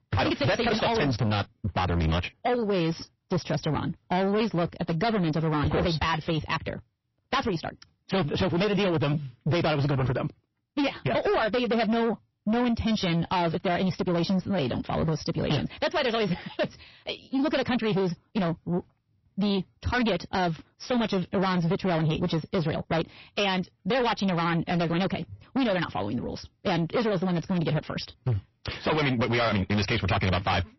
I, I think don't. That kind of stuff tends to not bother me much. Always distrust Iran. Always look at the government of Iran of as a bad faith actor. That's where you start. So, if, so if we made a deal with them, they thought it was a good one for them. Yeah. Yeah. Oh, or they, they have no. No intention of if there are any stipulations, they don't follow those stipulations. Yeah. That's why there's always, you look at a country who's, you know, the target of so much of Iran's vitriol and hate, which is Israel, right? And they're watching Iran and they're going, okay, we know they're not following the rules. And Israel's the one that's going to get hurt first. Mm-hmm. So, I mean, but we are, I mean, in this case, we're talking about five